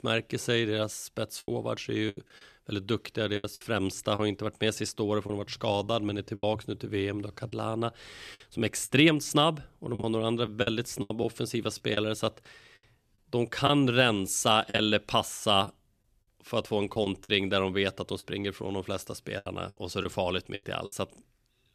sig. Deras spetsforwards är ju väldigt duktiga. Deras främsta har inte varit med sig år Från de ha varit skadad. Men är tillbaka nu till VM. De har Kadlana. Som är extremt snabb. Och de har några andra väldigt snabba offensiva spelare. så att de kan rensa eller passa för att få en kontring där de vet att de springer från de flesta spelarna och så är det farligt mitt i allt. Så att